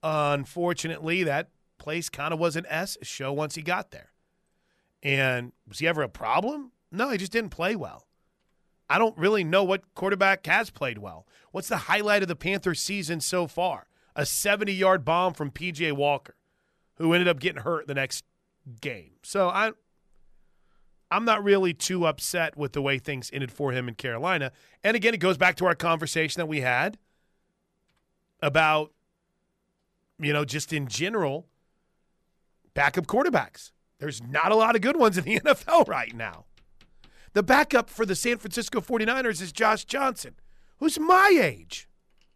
Unfortunately, that place kind of was an S show once he got there. And was he ever a problem? No, he just didn't play well. I don't really know what quarterback has played well. What's the highlight of the Panthers season so far? A 70 yard bomb from PJ Walker, who ended up getting hurt the next game. So i I'm not really too upset with the way things ended for him in Carolina. And again, it goes back to our conversation that we had about you know just in general backup quarterbacks. There's not a lot of good ones in the NFL right now. The backup for the San Francisco 49ers is Josh Johnson, who's my age.